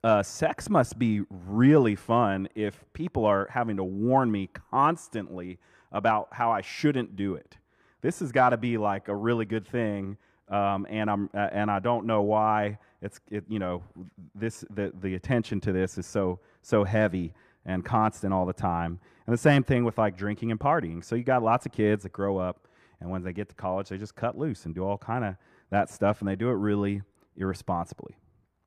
uh, sex must be really fun if people are having to warn me constantly about how I shouldn't do it. This has got to be like a really good thing. Um, and I'm, uh, and I don't know why it's, it, you know, this the the attention to this is so so heavy and constant all the time. And the same thing with like drinking and partying. So you got lots of kids that grow up, and when they get to college, they just cut loose and do all kind of that stuff, and they do it really irresponsibly.